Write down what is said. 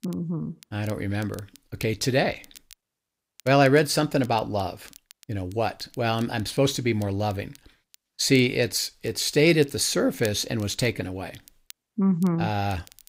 Mm-hmm. i don't remember okay today well i read something about love you know what well I'm, I'm supposed to be more loving see it's it stayed at the surface and was taken away mm-hmm. uh,